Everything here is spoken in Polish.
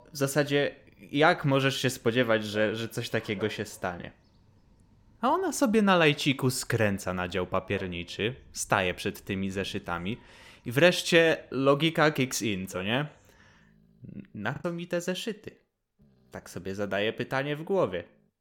W zasadzie, jak możesz się spodziewać, że, że coś takiego się stanie? A ona sobie na lajciku skręca na dział papierniczy, staje przed tymi zeszytami i wreszcie logika kicks in, co nie? Na co mi te zeszyty? Tak sobie zadaje pytanie w głowie.